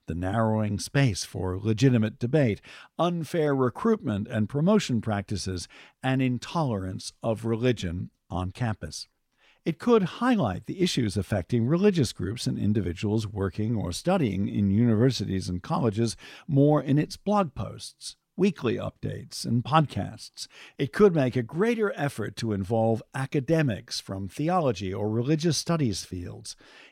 the narrowing space for legitimate debate, unfair recruitment and promotion practices, and intolerance of religion on campus. It could highlight the issues affecting religious groups and individuals working or studying in universities and colleges more in its blog posts. Weekly updates and podcasts. It could make a greater effort to involve academics from theology or religious studies fields.